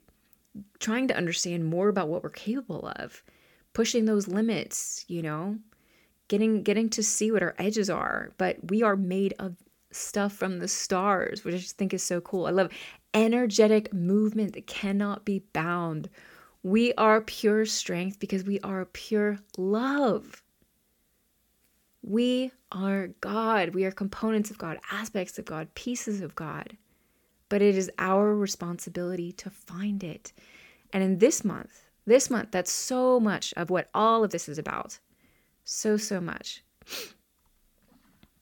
trying to understand more about what we're capable of, pushing those limits, you know, getting getting to see what our edges are. but we are made of stuff from the stars, which I just think is so cool. I love energetic movement that cannot be bound. We are pure strength because we are pure love. We are God. We are components of God, aspects of God, pieces of God. But it is our responsibility to find it. And in this month, this month, that's so much of what all of this is about. So, so much.